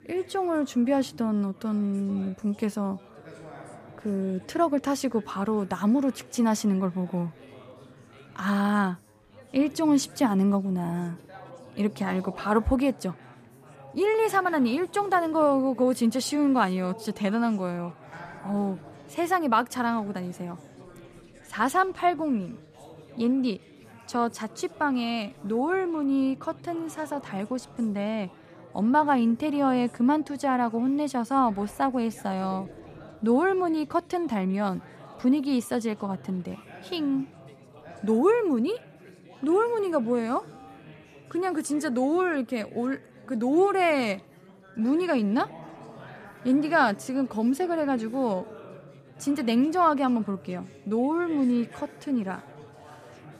일종을 준비하시던 어떤 분께서 그 트럭을 타시고 바로 나무로 직진하시는 걸 보고 아 일종은 쉽지 않은 거구나 이렇게 알고 바로 포기했죠. 1, 2, 3만원니 일종 따는 거 그거 진짜 쉬운 거 아니에요. 진짜 대단한 거예요. 어우. 세상에 막 자랑하고 다니세요. 4380님, 옌디저 자취방에 노을 무늬 커튼 사서 달고 싶은데, 엄마가 인테리어에 그만 투자하라고 혼내셔서 못 사고 있어요. 노을 무늬 커튼 달면 분위기 있어질 것 같은데, 힝. 노을 무늬? 노을 무늬가 뭐예요? 그냥 그 진짜 노을, 이렇게 올, 그 노을에 무늬가 있나? 옌디가 지금 검색을 해가지고, 진짜 냉정하게 한번 볼게요. 노을 무늬 커튼이라.